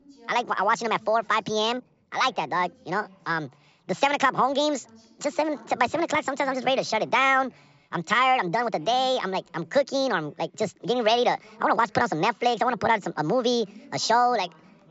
I like I watching them at four, or five p.m. I like that, dog. You know. Um the seven o'clock home games, just seven by seven o'clock sometimes I'm just ready to shut it down. I'm tired, I'm done with the day. I'm like I'm cooking or I'm like just getting ready to I wanna watch put on some Netflix. I wanna put on some a movie, a show, like